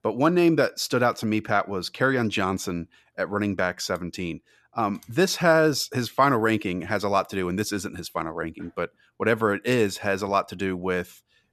but one name that stood out to me, Pat, was on Johnson at running back 17. Um, this has his final ranking has a lot to do, and this isn't his final ranking, but whatever it is has a lot to do with